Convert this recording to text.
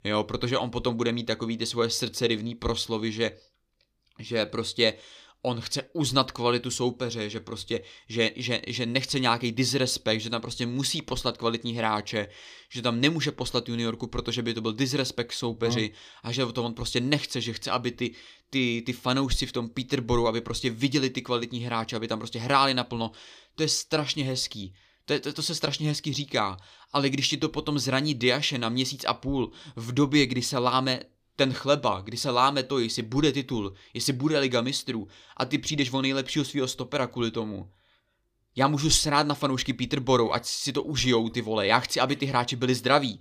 jo, protože on potom bude mít takový ty svoje srdcerivný proslovy, že že prostě On chce uznat kvalitu soupeře, že prostě, že, že, že, že nechce nějaký disrespekt, že tam prostě musí poslat kvalitní hráče, že tam nemůže poslat juniorku, protože by to byl disrespekt k soupeři no. a že to on prostě nechce, že chce, aby ty, ty, ty fanoušci v tom Peterboru, aby prostě viděli ty kvalitní hráče, aby tam prostě hráli naplno. To je strašně hezký, to, je, to, to se strašně hezký říká, ale když ti to potom zraní diaše na měsíc a půl v době, kdy se láme, ten chleba, kdy se láme to, jestli bude titul, jestli bude Liga mistrů a ty přijdeš vo nejlepšího svého stopera kvůli tomu. Já můžu srát na fanoušky Peter Borou, ať si to užijou ty vole. Já chci, aby ty hráči byli zdraví.